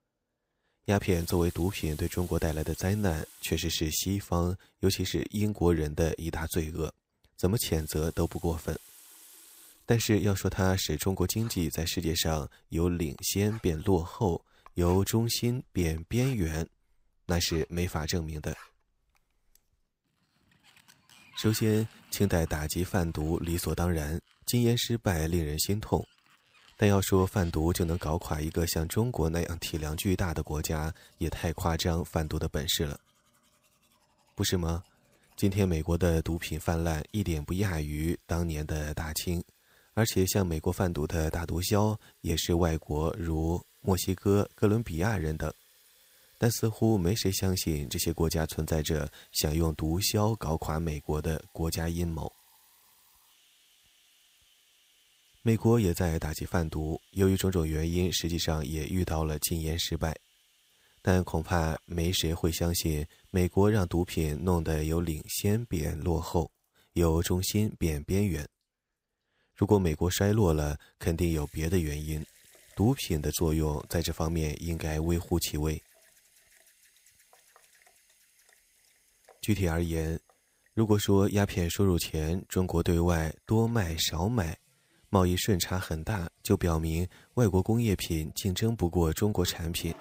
。鸦片作为毒品，对中国带来的灾难，确实是西方，尤其是英国人的一大罪恶。怎么谴责都不过分，但是要说它使中国经济在世界上由领先变落后，由中心变边缘，那是没法证明的。首先，清代打击贩毒理所当然，禁烟失败令人心痛，但要说贩毒就能搞垮一个像中国那样体量巨大的国家，也太夸张贩毒的本事了，不是吗？今天美国的毒品泛滥一点不亚于当年的大清，而且像美国贩毒的大毒枭也是外国，如墨西哥、哥伦比亚人等。但似乎没谁相信这些国家存在着想用毒枭搞垮美国的国家阴谋。美国也在打击贩毒，由于种种原因，实际上也遇到了禁烟失败。但恐怕没谁会相信，美国让毒品弄得由领先变落后，由中心变边缘。如果美国衰落了，肯定有别的原因，毒品的作用在这方面应该微乎其微。具体而言，如果说鸦片输入前，中国对外多卖少买，贸易顺差很大，就表明外国工业品竞争不过中国产品